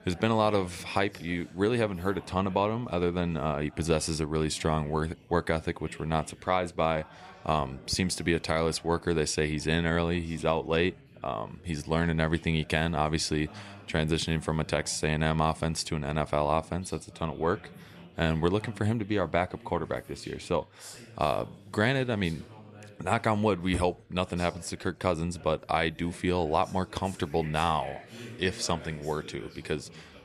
been a lot of hype. You really haven't heard a ton about him, other than uh, he possesses a really strong work, work ethic, which we're not surprised by. Um, seems to be a tireless worker. They say he's in early, he's out late. Um, he's learning everything he can obviously transitioning from a Texas A&M offense to an NFL offense that's a ton of work and we're looking for him to be our backup quarterback this year so uh granted i mean knock on wood we hope nothing happens to Kirk Cousins but i do feel a lot more comfortable now if something were to because